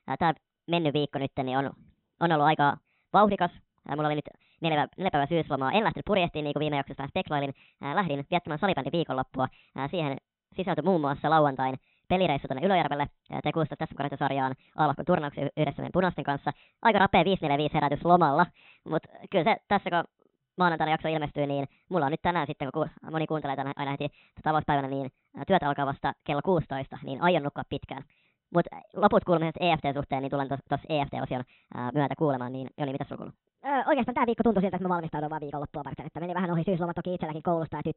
tämä menny viikko nyt niin on, on ollut aika vauhdikas, äh, mulla oli nyt, neljä, neljä päivä syyslomaa. En lähtenyt purjehtiin, niin kuin viime jaksossa vähän spekloilin. Äh, lähdin viettämään viikon viikonloppua. Äh, siihen sisältyi muun muassa lauantain pelireissu tuonne Ylöjärvelle. Äh, T16 tässä mukaan sarjaan A-lohkon turnauksia y- yhdessä meidän punaisten kanssa. Aika rapea 545 herätys lomalla, mutta kyllä se tässä kun maanantaina jakso ilmestyy, niin mulla on nyt tänään sitten, kun kuul... moni kuuntelee tänä aina heti tavoispäivänä, niin työt alkaa vasta kello 16, niin aion nukkua pitkään. Mutta loput kuulumisesta EFT-suhteen, niin tullaan tuossa EFT-osion myötä kuulemaan, niin Joni, mitä sulla kuuluu? oikeastaan tämä viikko tuntui siltä, että mä valmistauduin vaan viikonloppua varten, että meni vähän ohi syysloma toki itselläkin koulusta ja